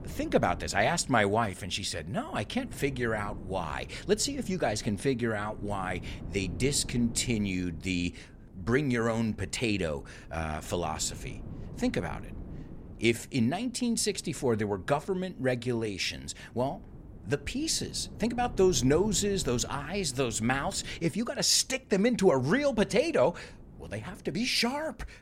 think about this. I asked my wife, and she said, No, I can't figure out why let's see if you guys can figure out why they discontinued the bring your own potato uh, philosophy think about it if in 1964 there were government regulations well the pieces think about those noses those eyes those mouths if you got to stick them into a real potato well they have to be sharp.